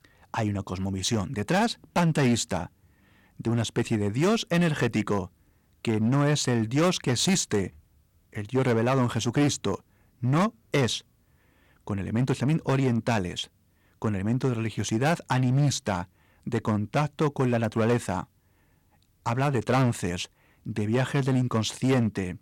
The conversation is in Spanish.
Hay una cosmovisión detrás panteísta de una especie de Dios energético que no es el Dios que existe, el Dios revelado en Jesucristo. No es con elementos también orientales, con elementos de religiosidad animista, de contacto con la naturaleza. Habla de trances, de viajes del inconsciente,